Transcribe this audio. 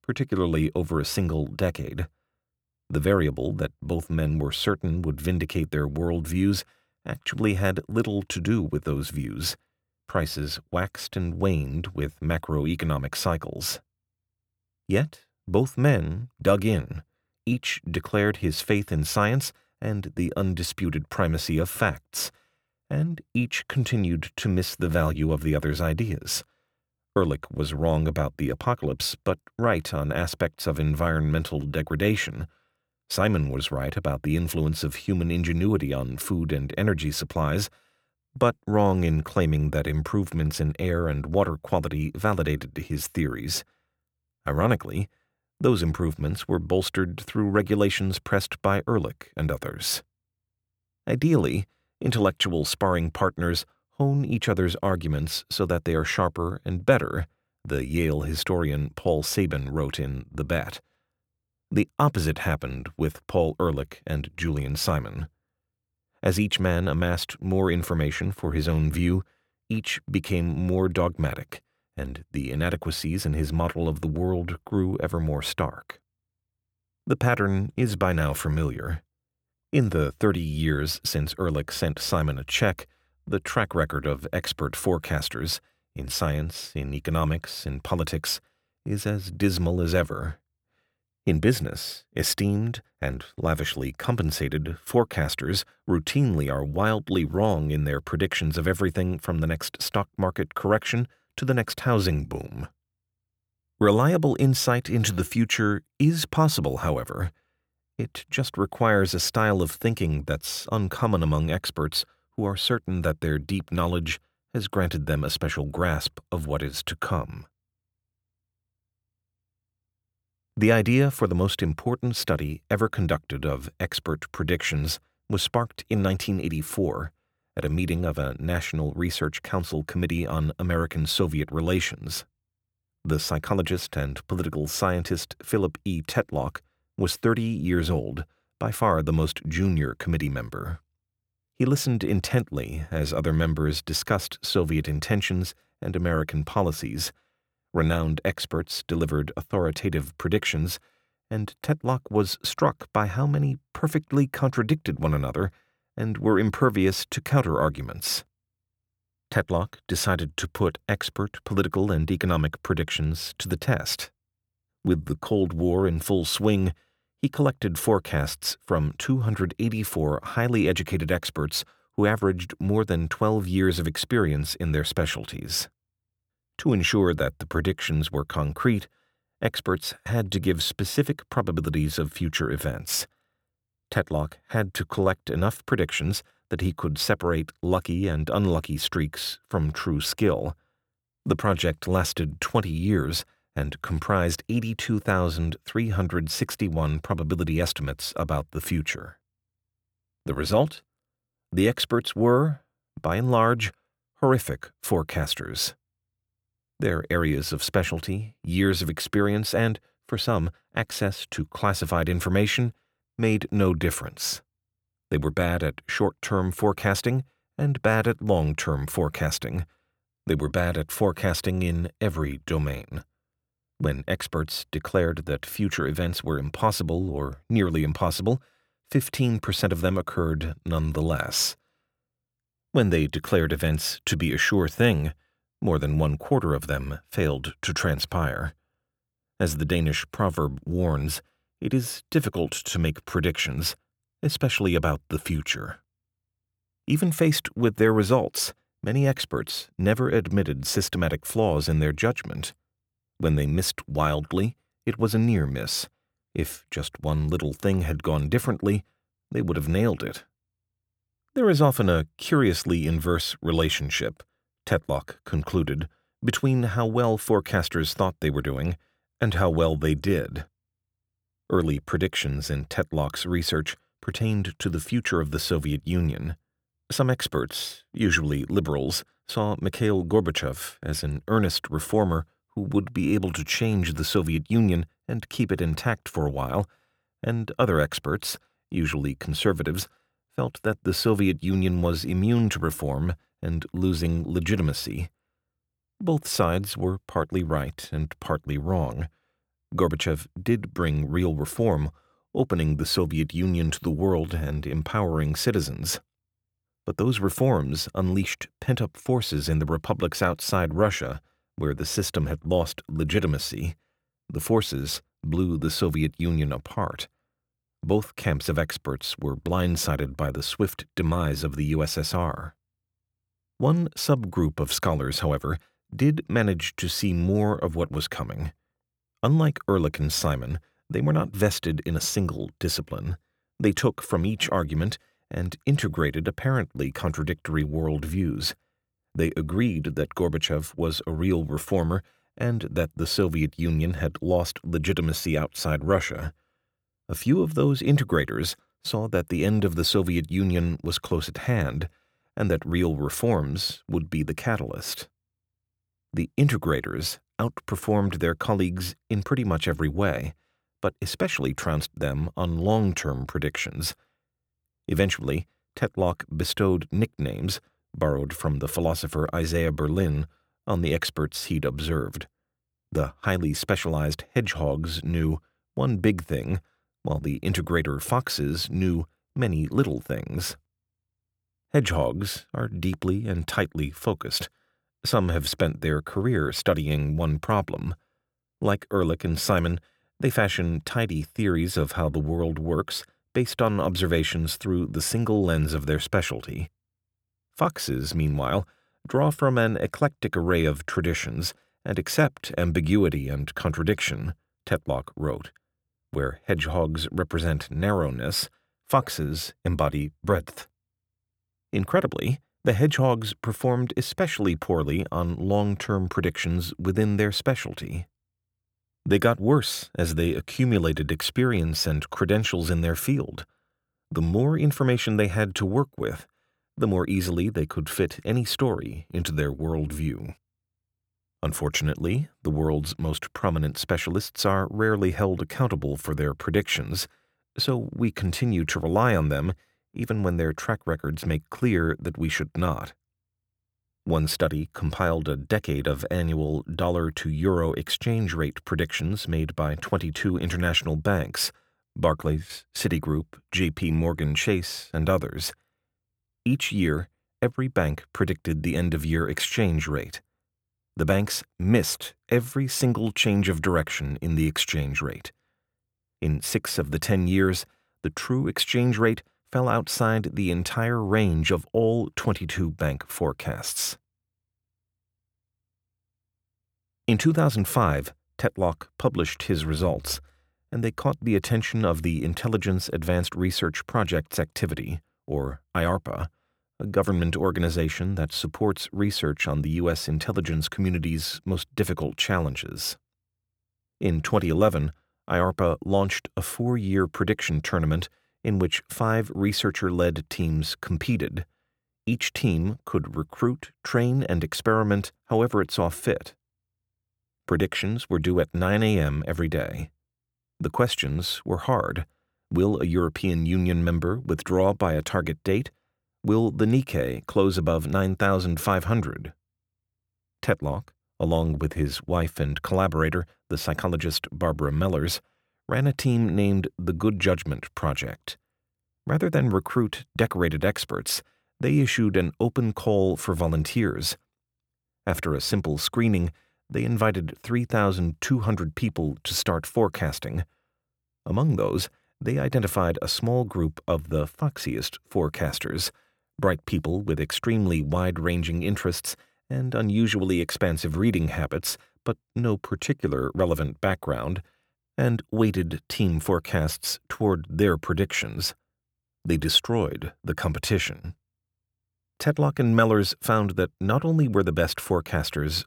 particularly over a single decade. The variable that both men were certain would vindicate their worldviews actually had little to do with those views. Prices waxed and waned with macroeconomic cycles. Yet both men dug in. Each declared his faith in science and the undisputed primacy of facts. And each continued to miss the value of the other's ideas. Ehrlich was wrong about the apocalypse, but right on aspects of environmental degradation. Simon was right about the influence of human ingenuity on food and energy supplies, but wrong in claiming that improvements in air and water quality validated his theories. Ironically, those improvements were bolstered through regulations pressed by Ehrlich and others. Ideally, Intellectual sparring partners hone each other's arguments so that they are sharper and better, the Yale historian Paul Sabin wrote in The Bat. The opposite happened with Paul Ehrlich and Julian Simon. As each man amassed more information for his own view, each became more dogmatic, and the inadequacies in his model of the world grew ever more stark. The pattern is by now familiar. In the thirty years since Ehrlich sent Simon a check, the track record of expert forecasters in science, in economics, in politics is as dismal as ever. In business, esteemed and lavishly compensated forecasters routinely are wildly wrong in their predictions of everything from the next stock market correction to the next housing boom. Reliable insight into the future is possible, however. It just requires a style of thinking that's uncommon among experts who are certain that their deep knowledge has granted them a special grasp of what is to come. The idea for the most important study ever conducted of expert predictions was sparked in 1984 at a meeting of a National Research Council Committee on American Soviet Relations. The psychologist and political scientist Philip E. Tetlock. Was thirty years old, by far the most junior committee member. He listened intently as other members discussed Soviet intentions and American policies. Renowned experts delivered authoritative predictions, and Tetlock was struck by how many perfectly contradicted one another and were impervious to counterarguments. Tetlock decided to put expert political and economic predictions to the test. With the Cold War in full swing, he collected forecasts from 284 highly educated experts who averaged more than 12 years of experience in their specialties. To ensure that the predictions were concrete, experts had to give specific probabilities of future events. Tetlock had to collect enough predictions that he could separate lucky and unlucky streaks from true skill. The project lasted 20 years. And comprised 82,361 probability estimates about the future. The result? The experts were, by and large, horrific forecasters. Their areas of specialty, years of experience, and, for some, access to classified information made no difference. They were bad at short term forecasting and bad at long term forecasting. They were bad at forecasting in every domain. When experts declared that future events were impossible or nearly impossible, 15% of them occurred nonetheless. When they declared events to be a sure thing, more than one quarter of them failed to transpire. As the Danish proverb warns, it is difficult to make predictions, especially about the future. Even faced with their results, many experts never admitted systematic flaws in their judgment. When they missed wildly, it was a near miss. If just one little thing had gone differently, they would have nailed it. There is often a curiously inverse relationship, Tetlock concluded, between how well forecasters thought they were doing and how well they did. Early predictions in Tetlock's research pertained to the future of the Soviet Union. Some experts, usually liberals, saw Mikhail Gorbachev as an earnest reformer. Who would be able to change the Soviet Union and keep it intact for a while, and other experts, usually conservatives, felt that the Soviet Union was immune to reform and losing legitimacy. Both sides were partly right and partly wrong. Gorbachev did bring real reform, opening the Soviet Union to the world and empowering citizens. But those reforms unleashed pent up forces in the republics outside Russia. Where the system had lost legitimacy, the forces blew the Soviet Union apart. Both camps of experts were blindsided by the swift demise of the USSR. One subgroup of scholars, however, did manage to see more of what was coming. Unlike Ehrlich and Simon, they were not vested in a single discipline, they took from each argument and integrated apparently contradictory worldviews. They agreed that Gorbachev was a real reformer and that the Soviet Union had lost legitimacy outside Russia. A few of those integrators saw that the end of the Soviet Union was close at hand and that real reforms would be the catalyst. The integrators outperformed their colleagues in pretty much every way, but especially trounced them on long term predictions. Eventually, Tetlock bestowed nicknames. Borrowed from the philosopher Isaiah Berlin on the experts he'd observed. The highly specialized hedgehogs knew one big thing, while the integrator foxes knew many little things. Hedgehogs are deeply and tightly focused. Some have spent their career studying one problem. Like Ehrlich and Simon, they fashion tidy theories of how the world works based on observations through the single lens of their specialty. Foxes, meanwhile, draw from an eclectic array of traditions and accept ambiguity and contradiction, Tetlock wrote. Where hedgehogs represent narrowness, foxes embody breadth. Incredibly, the hedgehogs performed especially poorly on long term predictions within their specialty. They got worse as they accumulated experience and credentials in their field. The more information they had to work with, the more easily they could fit any story into their worldview. unfortunately the world's most prominent specialists are rarely held accountable for their predictions so we continue to rely on them even when their track records make clear that we should not. one study compiled a decade of annual dollar to euro exchange rate predictions made by twenty two international banks barclays citigroup jp morgan chase and others. Each year, every bank predicted the end of year exchange rate. The banks missed every single change of direction in the exchange rate. In six of the ten years, the true exchange rate fell outside the entire range of all 22 bank forecasts. In 2005, Tetlock published his results, and they caught the attention of the Intelligence Advanced Research Projects Activity, or IARPA. A government organization that supports research on the U.S. intelligence community's most difficult challenges. In 2011, IARPA launched a four year prediction tournament in which five researcher led teams competed. Each team could recruit, train, and experiment however it saw fit. Predictions were due at 9 a.m. every day. The questions were hard will a European Union member withdraw by a target date? Will the Nikkei close above 9,500? Tetlock, along with his wife and collaborator, the psychologist Barbara Mellers, ran a team named the Good Judgment Project. Rather than recruit decorated experts, they issued an open call for volunteers. After a simple screening, they invited 3,200 people to start forecasting. Among those, they identified a small group of the foxiest forecasters. Bright people with extremely wide ranging interests and unusually expansive reading habits, but no particular relevant background, and weighted team forecasts toward their predictions. They destroyed the competition. Tetlock and Mellers found that not only were the best forecasters